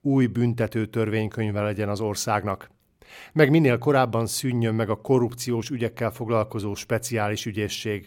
új büntető legyen az országnak. Meg minél korábban szűnjön meg a korrupciós ügyekkel foglalkozó speciális ügyészség.